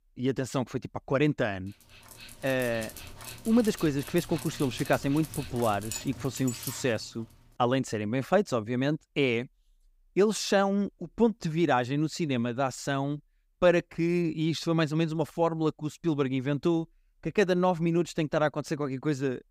E atenção que foi tipo há 40 anos uh, uma das coisas que fez com que os filmes ficassem muito populares e que fossem um sucesso, além de serem bem feitos, obviamente, é eles são o ponto de viragem no cinema da ação para que, e isto foi mais ou menos uma fórmula que o Spielberg inventou, que a cada nove minutos tem que estar a acontecer qualquer coisa